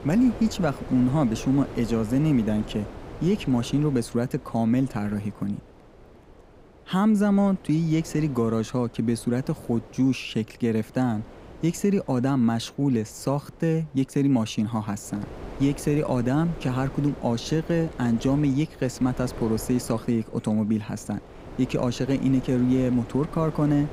ولی هیچ وقت اونها به شما اجازه نمیدن که یک ماشین رو به صورت کامل طراحی کنید. همزمان توی یک سری گاراژها ها که به صورت خودجوش شکل گرفتن، یک سری آدم مشغول ساخت یک سری ماشین ها هستن. یک سری آدم که هر کدوم عاشق انجام یک قسمت از پروسه ساخت یک اتومبیل هستند. یکی عاشق اینه که روی موتور کار کنه،